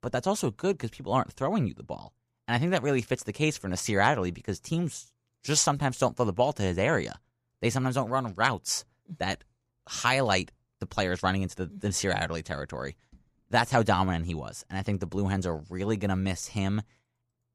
But that's also good because people aren't throwing you the ball. And I think that really fits the case for Nasir Adderley because teams just sometimes don't throw the ball to his area. They sometimes don't run routes that highlight the players running into the, the Nasir Adderley territory. That's how dominant he was. And I think the Blue Hens are really going to miss him